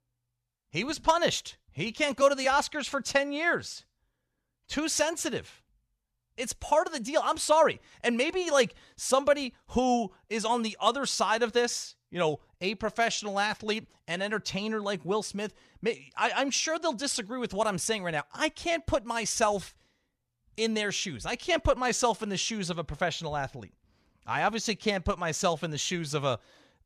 He was punished. He can't go to the Oscars for 10 years. Too sensitive it's part of the deal i'm sorry and maybe like somebody who is on the other side of this you know a professional athlete an entertainer like will smith may, I, i'm sure they'll disagree with what i'm saying right now i can't put myself in their shoes i can't put myself in the shoes of a professional athlete i obviously can't put myself in the shoes of a